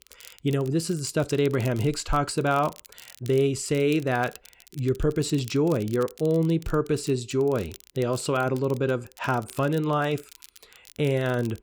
You know, this is the stuff that Abraham Hicks talks about. They say that your purpose is joy. Your only purpose is joy. They also add a little bit of have fun in life and